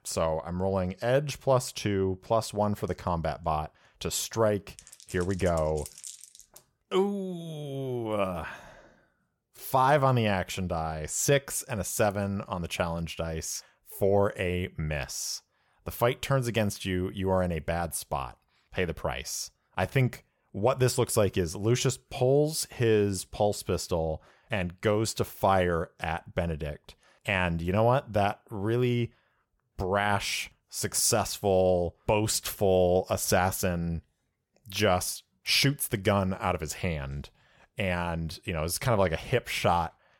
So I'm rolling edge plus two, plus one for the combat bot to strike. Here we go. Ooh. Five on the action die, six and a seven on the challenge dice for a miss. The fight turns against you. You are in a bad spot. Pay the price. I think what this looks like is Lucius pulls his pulse pistol and goes to fire at Benedict. And you know what? That really brash, successful, boastful assassin just shoots the gun out of his hand. And, you know, it's kind of like a hip shot,